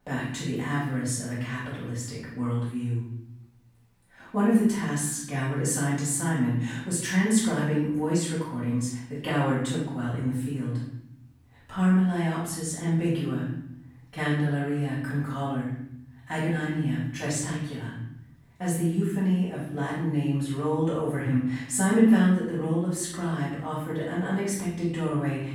back to the avarice of a capitalistic worldview. One of the tasks Goward assigned to Simon was transcribing voice recordings that Goward took while in the field. Parmalayopsis ambigua, candelaria concolor, agonimia tristicula. As the euphony of Latin names rolled over him, Simon found that the role of scribe offered an unexpected doorway